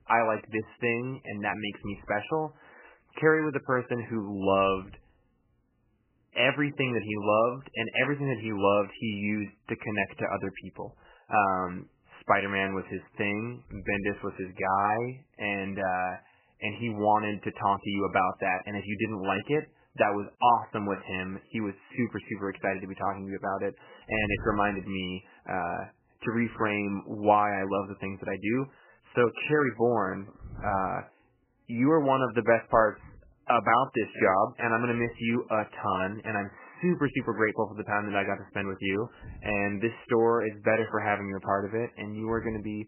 I like this thing and that makes me special. Carrie was a person who loved everything that he loved, and everything that he loved, he used to connect to other people. Um, Spider Man was his thing. Bendis was his guy. And uh, and he wanted to talk to you about that. And if you didn't like it, that was awesome with him. He was super, super excited to be talking to you about it. And it's reminded me uh, to reframe why I love the things that I do. So, Carrie Bourne, uh, you are one of the best parts about this job and I'm going to miss you a ton and I'm super super grateful for the time that I got to spend with you and this store is better for having you a part of it and you are going to be